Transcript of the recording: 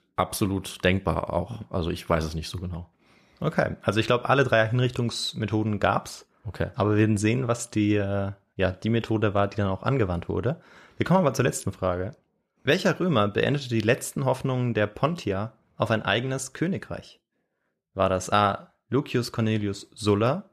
absolut denkbar auch. Also ich weiß es nicht so genau. Okay. Also ich glaube, alle drei Hinrichtungsmethoden gab's. Okay. Aber wir werden sehen, was die ja die Methode war, die dann auch angewandt wurde. Wir kommen aber zur letzten Frage. Welcher Römer beendete die letzten Hoffnungen der Pontia auf ein eigenes Königreich? War das a. Lucius Cornelius Sulla,